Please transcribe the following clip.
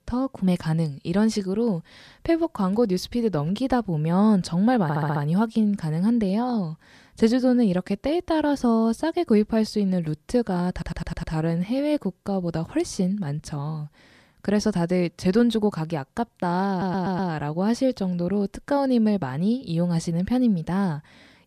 구매 가능 이런 식으로 페북 광고 뉴스피드 넘기다 보면 정말 많이 확인 가능한데요. 제주도는 이렇게 때에 따라서 싸게 구입할 수 있는 루트가 다른 해외 국가보다 훨씬 많죠. 그래서 다들 제돈 주고 가기 아깝다라고 하실 정도로 특가원임을 많이 이용하시는 편입니다.